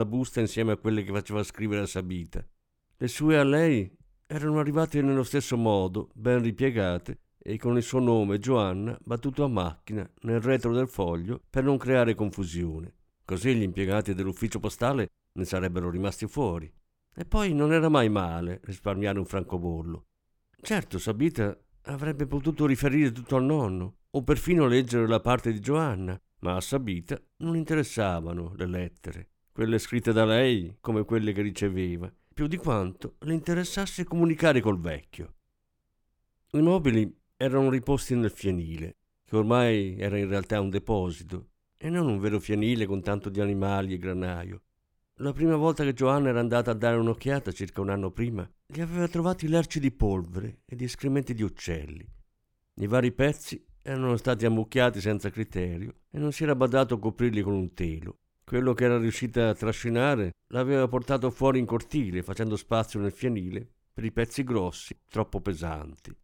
busta insieme a quelle che faceva scrivere a Sabita. Le sue a lei erano arrivate nello stesso modo, ben ripiegate, e con il suo nome, Giovanna, battuto a macchina, nel retro del foglio, per non creare confusione. Così gli impiegati dell'ufficio postale ne sarebbero rimasti fuori. E poi non era mai male risparmiare un francobollo. Certo, Sabita avrebbe potuto riferire tutto al nonno, o perfino leggere la parte di Giovanna. Ma a Sabita non interessavano le lettere, quelle scritte da lei come quelle che riceveva, più di quanto le interessasse comunicare col vecchio. I mobili erano riposti nel fienile, che ormai era in realtà un deposito, e non un vero fienile con tanto di animali e granaio. La prima volta che Giovanna era andata a dare un'occhiata, circa un anno prima, gli aveva trovato i lerci di polvere e di escrementi di uccelli. Nei vari pezzi erano stati ammucchiati senza criterio e non si era badato a coprirli con un telo. Quello che era riuscita a trascinare, l'aveva portato fuori in cortile, facendo spazio nel fianile per i pezzi grossi, troppo pesanti.